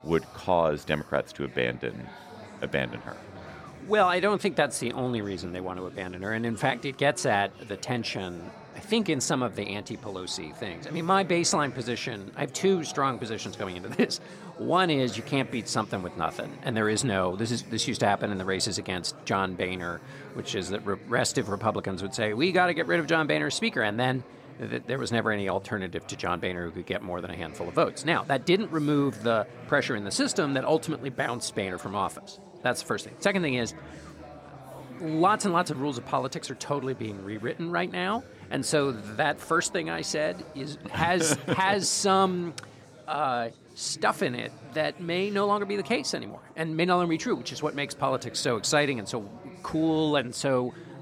would cause Democrats to abandon abandon her well, I don't think that's the only reason they want to abandon her, and in fact, it gets at the tension. I think in some of the anti-Pelosi things. I mean, my baseline position. I have two strong positions coming into this. One is you can't beat something with nothing, and there is no. This is this used to happen in the races against John Boehner, which is that re- restive Republicans would say we got to get rid of John Boehner, Speaker, and then th- there was never any alternative to John Boehner who could get more than a handful of votes. Now that didn't remove the pressure in the system that ultimately bounced Boehner from office. That's the first thing. Second thing is. Lots and lots of rules of politics are totally being rewritten right now, and so that first thing I said is has has some uh, stuff in it that may no longer be the case anymore, and may no longer be true, which is what makes politics so exciting and so cool and so